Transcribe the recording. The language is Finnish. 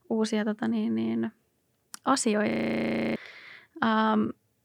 uusia tota, niin, niin, asioita Ähm,